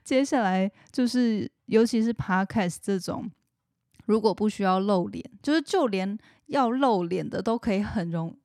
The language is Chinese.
接下来就是，尤其是 podcast 这种，如果不需要露脸，就是就连要露脸的都可以很容